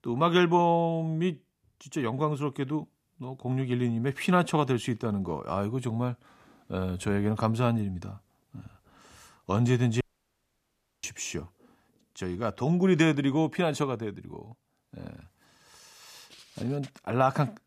음악앨범이 진짜 영광스럽게도 너 0612님의 피나처가 될수 있다는 거. 아 이거 정말 저에게는 감사한 일입니다. 언제든지 주십시오. 저희가 동굴이 되어드리고 피난처가 되어드리고, 네. 아니면 안락한